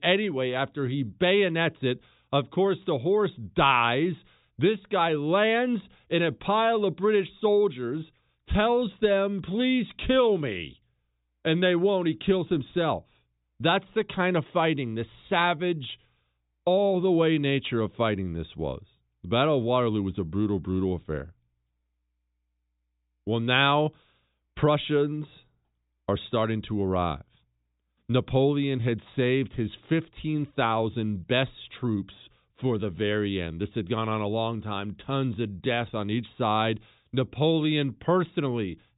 anyway after he bayonets it. Of course, the horse dies. This guy lands in a pile of British soldiers, tells them, please kill me. And they won't. He kills himself. That's the kind of fighting, the savage, all the way nature of fighting this was. The Battle of Waterloo was a brutal, brutal affair. Well, now Prussians are starting to arrive. Napoleon had saved his 15,000 best troops for the very end. This had gone on a long time, tons of death on each side. Napoleon, personally,